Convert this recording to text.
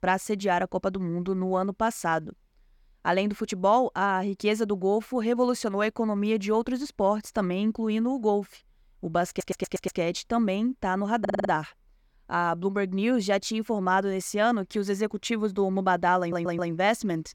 para sediar a Copa do Mundo no ano passado. Além do futebol, a riqueza do Golfo revolucionou a economia de outros esportes também, incluindo o golfe. O basquete também está no radar. A Bloomberg News já tinha informado nesse ano que os executivos do Mubadala Investment,